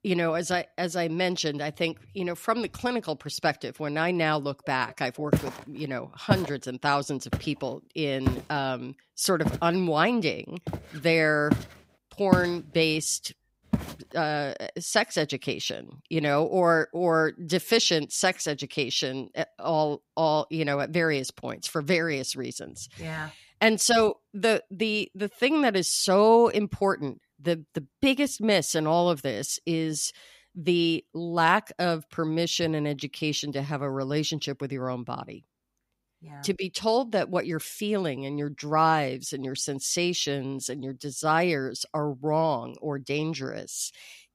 you know as i as i mentioned i think you know from the clinical perspective when i now look back i've worked with you know hundreds and thousands of people in um, sort of unwinding their porn based uh, sex education you know or or deficient sex education at all all you know at various points for various reasons yeah and so the the the thing that is so important the the biggest miss in all of this is the lack of permission and education to have a relationship with your own body yeah. To be told that what you're feeling and your drives and your sensations and your desires are wrong or dangerous